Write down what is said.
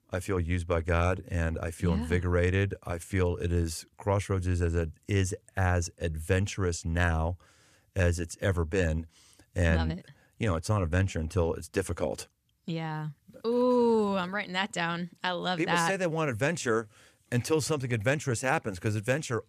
I feel used by God and I feel yeah. invigorated. I feel it is crossroads is as, is as adventurous now as it's ever been. And you know, it's not adventure until it's difficult. Yeah. Ooh, I'm writing that down. I love People that. People say they want adventure until something adventurous happens because adventure